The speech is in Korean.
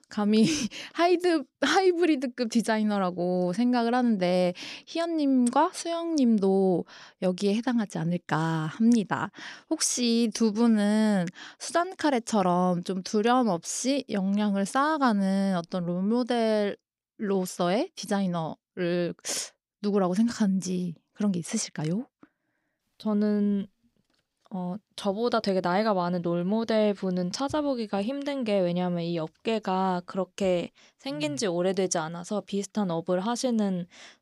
감히 하이드, 하이브리드급 디자이너라고 생각을 하는데 희연 님과 수영 님도 여기에 해당하지 않을까 합니다. 혹시 두 분은 수잔카레처럼좀 두려움 없이 역량을 쌓아가는 어떤 로 모델로서의 디자이너를 누구라고 생각하는지 그런 게 있으실까요? 저는 어 저보다 되게 나이가 많은 롤 모델 분은 찾아보기가 힘든 게 왜냐하면 이 업계가 그렇게 생긴 지 음. 오래되지 않아서 비슷한 업을 하시는